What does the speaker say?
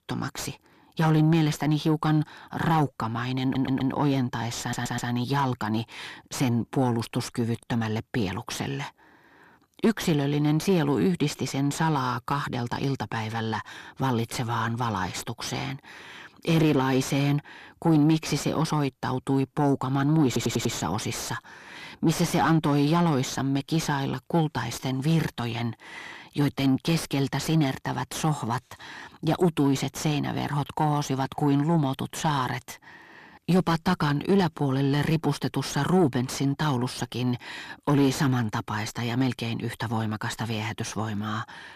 ja olin mielestäni hiukan raukkamainen ojentaessani jalkani sen puolustuskyvyttömälle pielukselle. Yksilöllinen sielu yhdisti sen salaa kahdelta iltapäivällä vallitsevaan valaistukseen, erilaiseen, kuin miksi se osoittautui poukaman muissa osissa, missä se antoi jaloissamme kisailla kultaisten virtojen, joiden keskeltä sinertävät sohvat ja utuiset seinäverhot kohosivat kuin lumotut saaret. Jopa takan yläpuolelle ripustetussa Rubensin taulussakin oli samantapaista ja melkein yhtä voimakasta viehätysvoimaa